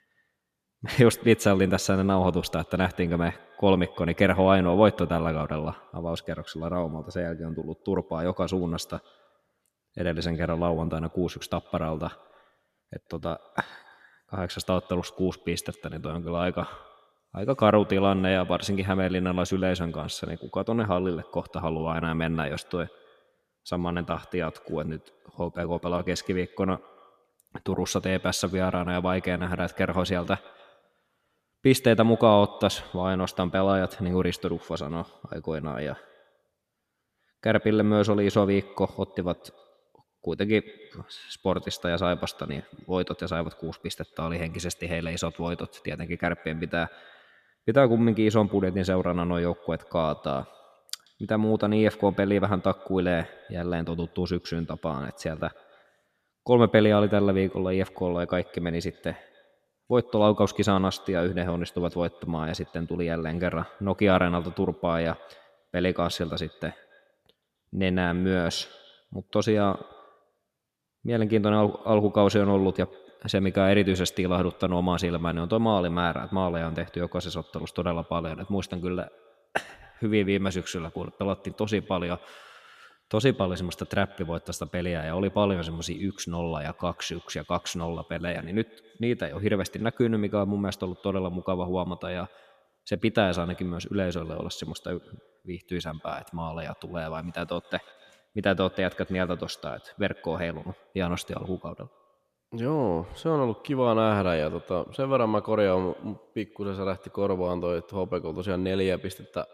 Just vitsailin tässä ennen nauhoitusta, että nähtiinkö me kolmikko, niin kerho ainoa voitto tällä kaudella avauskerroksella Raumalta. Sen jälkeen on tullut turpaa joka suunnasta edellisen kerran lauantaina 6-1 tapparalta. Tota, kahdeksasta ottelusta kuusi pistettä, niin toi on kyllä aika, aika karu tilanne ja varsinkin Hämeenlinnanlais yleisön kanssa, niin kuka tuonne hallille kohta haluaa enää mennä, jos tuo samanen tahti jatkuu, että nyt HPK pelaa keskiviikkona Turussa päässä vieraana ja vaikea nähdä, että kerho sieltä pisteitä mukaan ottaisi, vaan ainoastaan pelaajat, niin kuin Risto Duffa sanoi aikoinaan. Ja Kärpille myös oli iso viikko, ottivat kuitenkin sportista ja saipasta, niin voitot ja saivat kuusi pistettä, oli henkisesti heille isot voitot. Tietenkin Kärpien pitää, pitää kumminkin ison budjetin seurana joukkueet kaataa. Mitä muuta, niin IFK-peli vähän takkuilee jälleen totuttuun syksyn tapaan, että sieltä Kolme peliä oli tällä viikolla IFKlla ja kaikki meni sitten voittolaukauskisaan asti ja yhden he onnistuvat voittamaan ja sitten tuli jälleen kerran Nokia-areenalta turpaa ja pelikaasilta sitten nenää myös. Mutta tosiaan mielenkiintoinen alk- alkukausi on ollut ja se mikä on erityisesti ilahduttanut omaa silmään niin on tuo maalimäärä. Maaleja on tehty jokaisessa ottelussa todella paljon. Et muistan kyllä hyvin viime syksyllä, kun pelattiin tosi paljon tosi paljon semmoista trappivoittaista peliä ja oli paljon semmoisia 1 0 ja 2 1 ja 2 0 pelejä, niin nyt niitä ei ole hirveästi näkynyt, mikä on mun mielestä ollut todella mukava huomata ja se pitää ainakin myös yleisölle olla semmoista viihtyisämpää, että maaleja tulee vai mitä te olette, mitä te olette jatkat mieltä tuosta, että verkko on heilunut hienosti alkukaudella. Joo, se on ollut kiva nähdä ja tota, sen verran mä korjaan, mutta lähti korvaan toi, että tosiaan neljä pistettä